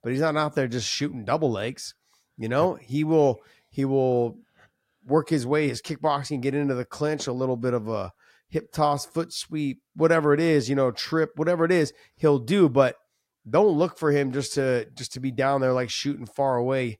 but he's not out there just shooting double legs. You know, yeah. he will he will work his way, his kickboxing, get into the clinch a little bit of a Hip toss, foot sweep, whatever it is, you know, trip, whatever it is, he'll do. But don't look for him just to just to be down there like shooting far away